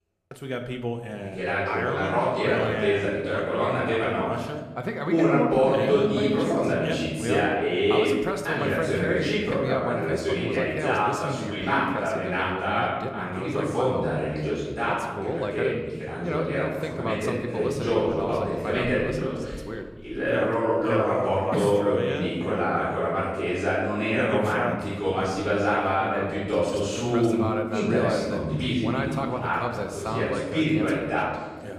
Michelangelo Buonarroti e la Marchesa Vittoria Colonna avevano un rapporto di profonda amicizia e ammirazione reciproca, una relazione idealizzata, sublimata, venata anche di profonda religiosità, anche perché Michelangelo era profondamente religioso, autenticamente religioso. Il loro rapporto quindi con la, con la Marchesa non era romantico, ma si basava eh, piuttosto su interessi condivisi, quindi come l'arte, la poesia, la spiritualità,